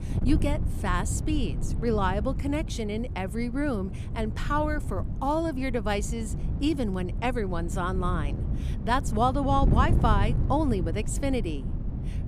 you get fast speeds, reliable connection in every room, and power for all of your devices, even when everyone's online. That's wall to wall Wi Fi only with Xfinity.